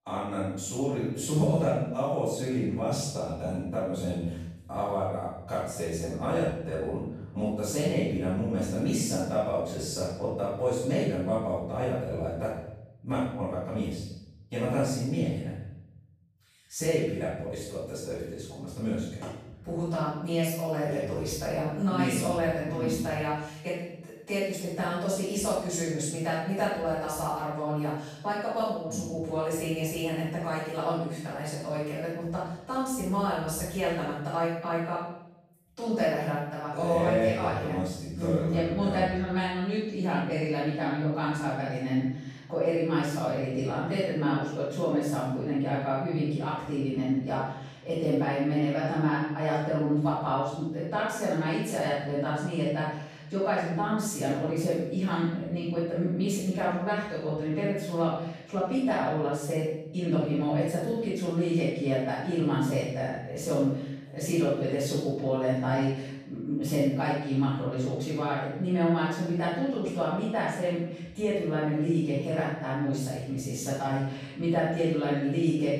äh, su- otan avo sylin vastaan tämän tämmöisen avarakatseisen ajattelun, mutta sen ei pidä mun mielestä missään tapauksessa ottaa pois meidän vapautta ajatella, että mä on vaikka mies ja mä tanssin miehenä. Se ei pidä poistua tästä yhteiskunnasta myöskään. Puhutaan miesoletetuista yeah. ja naisoletetuista mm. ja tietysti tämä on tosi iso kysymys, mitä, mitä tulee tasa-arvoon ja vaikkapa muun mm. sukupuolisiin ja siihen, että kaikilla on yhtäläiset oikeudet, mutta tanssimaailmassa maailmassa kieltämättä aika... Tunteita herättävä eee, Oikein aihe. Todella, mm, ja mun joo. täytyy sanoa, että mä en ole nyt ihan perillä, mikä on niin kuin kansainvälinen, kun eri maissa on eri tilanteet. Et mä uskon, että Suomessa on kuitenkin aika hyvinkin aktiivinen ja eteenpäin menevä tämä ajattelun vapaus. Tanssijana mä itse ajattelen taas niin, että jokaisen tanssijan oli se ihan, niin kuin, että mikä on sun lähtökohta. niin Periaatteessa sulla, sulla pitää olla se intohimo, että sä tutkit sun liikekieltä ilman se, että se on sidottu edes sukupuoleen tai sen kaikkiin mahdollisuuksiin, vaan nimenomaan, että sun pitää tutustua, mitä se tietynlainen liike herättää muissa ihmisissä tai mitä tietynlainen liike